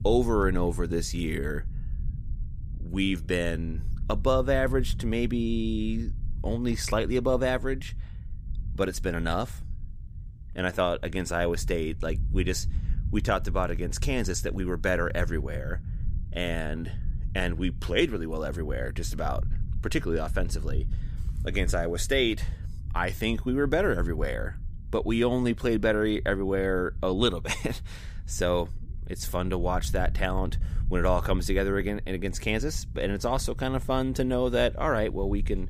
over and over this year we've been above average to maybe only slightly above average but it's been enough and i thought against iowa state like we just we talked about against Kansas that we were better everywhere and and we played really well everywhere, just about, particularly offensively. Against Iowa State, I think we were better everywhere, but we only played better everywhere a little bit. so it's fun to watch that talent when it all comes together again and against Kansas. And it's also kind of fun to know that, all right, well, we can,